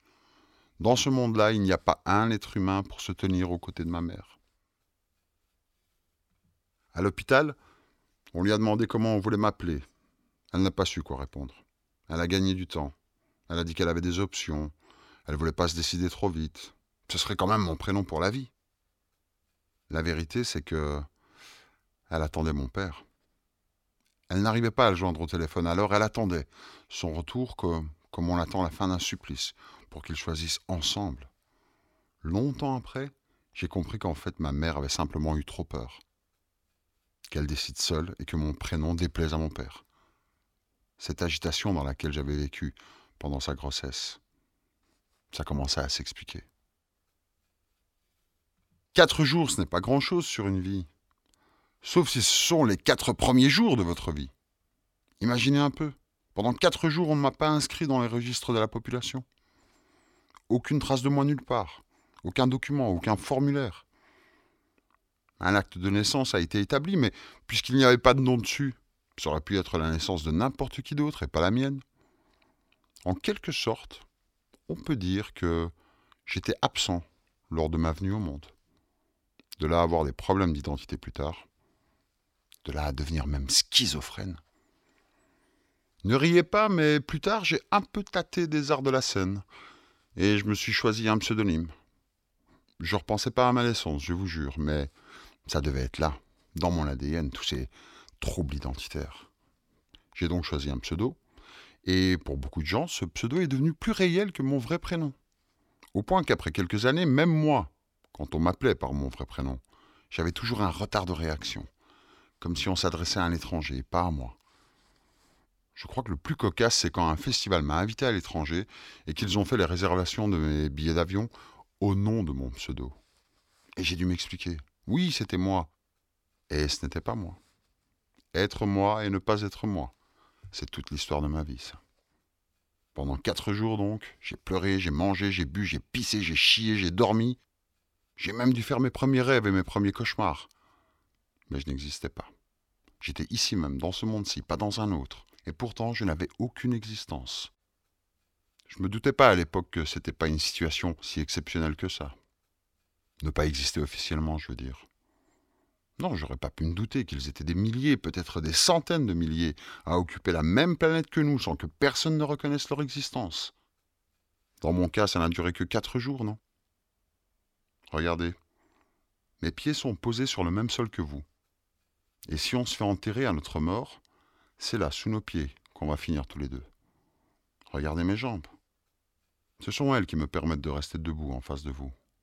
Dans ce monde-là, il n'y a pas un être humain pour se tenir aux côtés de ma mère. À l'hôpital on lui a demandé comment on voulait m'appeler. Elle n'a pas su quoi répondre. Elle a gagné du temps. Elle a dit qu'elle avait des options. Elle ne voulait pas se décider trop vite. Ce serait quand même mon prénom pour la vie. La vérité, c'est que elle attendait mon père. Elle n'arrivait pas à le joindre au téléphone. Alors, elle attendait son retour, comme comme on attend la fin d'un supplice, pour qu'ils choisissent ensemble. Longtemps après, j'ai compris qu'en fait, ma mère avait simplement eu trop peur qu'elle décide seule et que mon prénom déplaise à mon père. Cette agitation dans laquelle j'avais vécu pendant sa grossesse, ça commençait à s'expliquer. Quatre jours, ce n'est pas grand-chose sur une vie. Sauf si ce sont les quatre premiers jours de votre vie. Imaginez un peu. Pendant quatre jours, on ne m'a pas inscrit dans les registres de la population. Aucune trace de moi nulle part. Aucun document, aucun formulaire. Un acte de naissance a été établi, mais puisqu'il n'y avait pas de nom dessus, ça aurait pu être la naissance de n'importe qui d'autre et pas la mienne. En quelque sorte, on peut dire que j'étais absent lors de ma venue au monde. De là à avoir des problèmes d'identité plus tard, de là à devenir même schizophrène. Ne riez pas, mais plus tard, j'ai un peu tâté des arts de la scène et je me suis choisi un pseudonyme. Je ne repensais pas à ma naissance, je vous jure, mais. Ça devait être là, dans mon ADN, tous ces troubles identitaires. J'ai donc choisi un pseudo. Et pour beaucoup de gens, ce pseudo est devenu plus réel que mon vrai prénom. Au point qu'après quelques années, même moi, quand on m'appelait par mon vrai prénom, j'avais toujours un retard de réaction. Comme si on s'adressait à un étranger, pas à moi. Je crois que le plus cocasse, c'est quand un festival m'a invité à l'étranger et qu'ils ont fait les réservations de mes billets d'avion au nom de mon pseudo. Et j'ai dû m'expliquer. Oui, c'était moi. Et ce n'était pas moi. Être moi et ne pas être moi, c'est toute l'histoire de ma vie, ça. Pendant quatre jours, donc, j'ai pleuré, j'ai mangé, j'ai bu, j'ai pissé, j'ai chié, j'ai dormi. J'ai même dû faire mes premiers rêves et mes premiers cauchemars. Mais je n'existais pas. J'étais ici même, dans ce monde-ci, pas dans un autre. Et pourtant, je n'avais aucune existence. Je ne me doutais pas à l'époque que ce n'était pas une situation si exceptionnelle que ça. Ne pas exister officiellement, je veux dire. Non, j'aurais pas pu me douter qu'ils étaient des milliers, peut-être des centaines de milliers, à occuper la même planète que nous sans que personne ne reconnaisse leur existence. Dans mon cas, ça n'a duré que quatre jours, non Regardez. Mes pieds sont posés sur le même sol que vous. Et si on se fait enterrer à notre mort, c'est là, sous nos pieds, qu'on va finir tous les deux. Regardez mes jambes. Ce sont elles qui me permettent de rester debout en face de vous.